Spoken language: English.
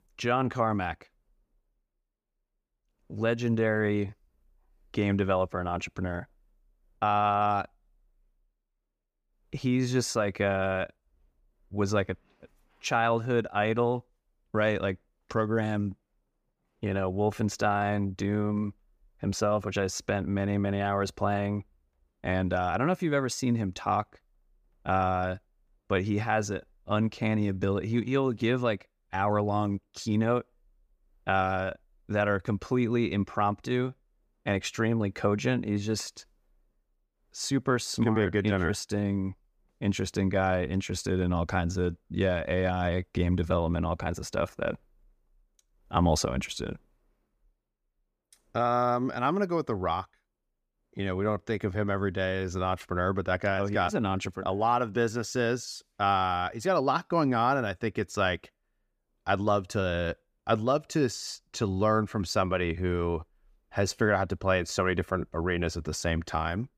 john carmack legendary game developer and entrepreneur uh he's just like a was like a childhood idol, right? Like, program, you know, Wolfenstein, Doom himself, which I spent many, many hours playing. And uh, I don't know if you've ever seen him talk, uh, but he has an uncanny ability. He, he'll give like hour long keynote uh, that are completely impromptu and extremely cogent. He's just super smart, can be a good interesting. Dinner interesting guy interested in all kinds of yeah ai game development all kinds of stuff that i'm also interested um and i'm gonna go with the rock you know we don't think of him every day as an entrepreneur but that guy has oh, he got is an entrepreneur. a lot of businesses uh he's got a lot going on and i think it's like i'd love to i'd love to to learn from somebody who has figured out how to play in so many different arenas at the same time